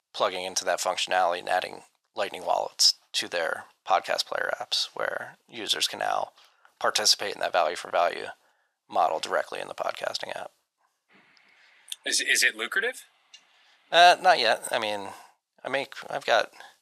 plugging into that functionality and adding lightning wallets to their podcast player apps where users can now participate in that value for value Model directly in the podcasting app. Is, is it lucrative? Uh, not yet. I mean, I make. I've got.